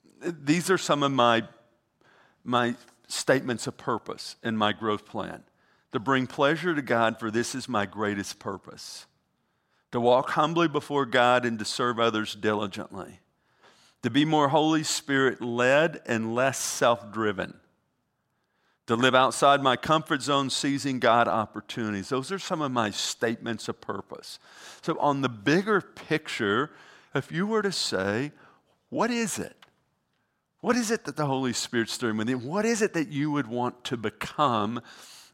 these are some of my my statements of purpose in my growth plan to bring pleasure to god for this is my greatest purpose to walk humbly before god and to serve others diligently to be more holy spirit led and less self driven to live outside my comfort zone seizing god opportunities those are some of my statements of purpose so on the bigger picture if you were to say what is it what is it that the Holy Spirit's doing with you? What is it that you would want to become